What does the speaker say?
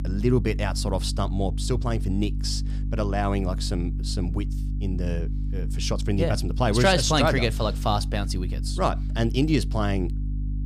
a little bit outside off stump more, still playing for Knicks, but allowing like some, some width in the uh, for shots for India yeah. batsmen to play. Australia's, Australia's playing Australia, cricket for like fast bouncy wickets, right? And India's playing